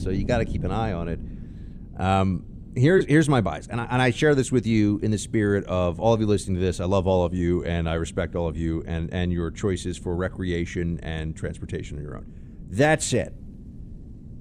So you got to keep an eye on it. Um, Here's, here's my bias. And I, and I share this with you in the spirit of all of you listening to this. I love all of you and I respect all of you and, and your choices for recreation and transportation on your own. That said,